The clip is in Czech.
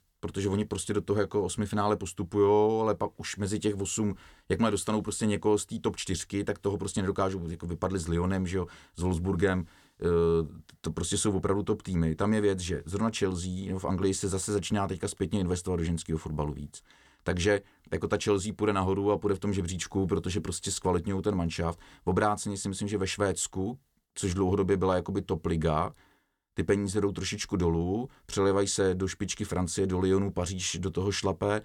protože oni prostě do toho jako osmi finále postupují, ale pak už mezi těch osm, jak má dostanou prostě někoho z té top čtyřky, tak toho prostě nedokážou, jako vypadli s Lyonem, že jo, s Wolfsburgem, to prostě jsou opravdu top týmy. Tam je věc, že zrovna Chelsea no v Anglii se zase začíná teďka zpětně investovat do ženského fotbalu víc. Takže jako ta Chelsea půjde nahoru a půjde v tom žebříčku, protože prostě zkvalitňují ten manšaft. V obrácení si myslím, že ve Švédsku, což dlouhodobě byla jakoby top liga, ty peníze jdou trošičku dolů, přelevají se do špičky Francie, do Lyonu, Paříž, do toho šlapé,